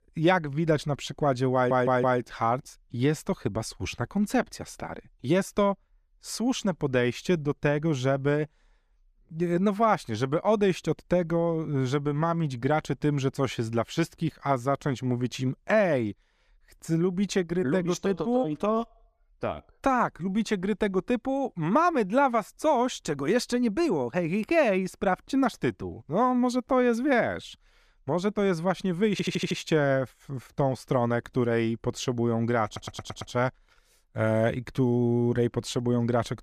jak widać na przykładzie Wild Hearts, jest to chyba słuszna koncepcja, stary. Jest to słuszne podejście do tego, żeby no, właśnie, żeby odejść od tego, żeby mamić graczy tym, że coś jest dla wszystkich, a zacząć mówić im: Ej, chcę, lubicie gry Lubisz tego typu? To, to, to, to? Tak. Tak, lubicie gry tego typu? Mamy dla Was coś, czego jeszcze nie było. Hej, hej, hej, sprawdźcie nasz tytuł. No, może to jest, wiesz? Może to jest właśnie wyjście w, w tą stronę, której potrzebują gracze. I której potrzebują gracze,